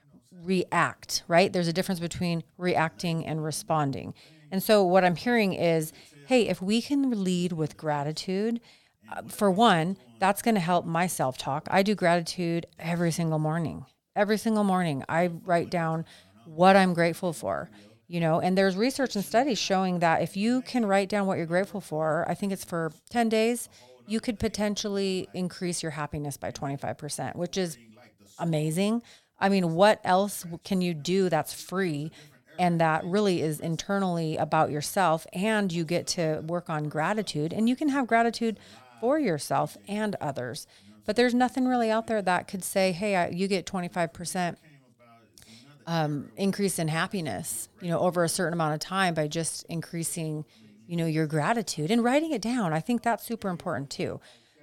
react, right? There's a difference between reacting and responding. And so, what I'm hearing is, hey, if we can lead with gratitude, uh, for one, that's going to help my self talk. I do gratitude every single morning. Every single morning, I write down what I'm grateful for, you know? And there's research and studies showing that if you can write down what you're grateful for, I think it's for 10 days you could potentially increase your happiness by 25% which is amazing i mean what else can you do that's free and that really is internally about yourself and you get to work on gratitude and you can have gratitude for yourself and others but there's nothing really out there that could say hey I, you get 25% um, increase in happiness you know over a certain amount of time by just increasing you know your gratitude and writing it down. I think that's super important too.